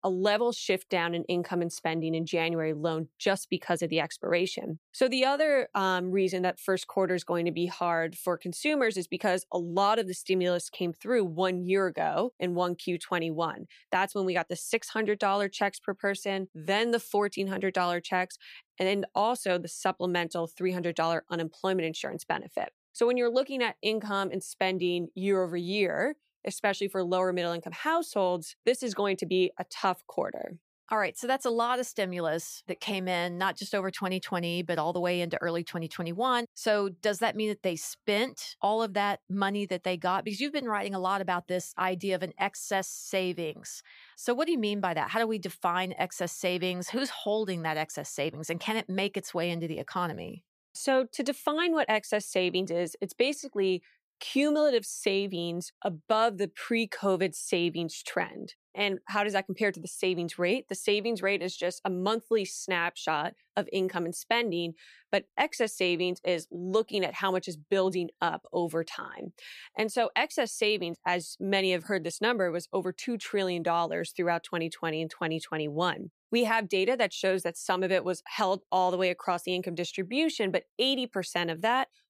a level shift down in income and spending in January alone just because of the expiration. So, the other um, reason that first quarter is going to be hard for consumers is because a lot of the stimulus came through one year ago in 1Q21. That's when we got the $600 checks per person, then the $1,400 checks, and then also the supplemental $300 unemployment insurance benefit. So, when you're looking at income and spending year over year, especially for lower middle income households, this is going to be a tough quarter. All right, so that's a lot of stimulus that came in, not just over 2020, but all the way into early 2021. So does that mean that they spent all of that money that they got? Because you've been writing a lot about this idea of an excess savings. So what do you mean by that? How do we define excess savings? Who's holding that excess savings and can it make its way into the economy? So to define what excess savings is, it's basically cumulative savings above the pre COVID savings trend. And how does that compare to the savings rate? The savings rate is just a monthly snapshot of income and spending, but excess savings is looking at how much is building up over time. And so, excess savings, as many have heard this number, was over $2 trillion throughout 2020 and 2021. We have data that shows that some of it was held all the way across the income distribution, but 80% of that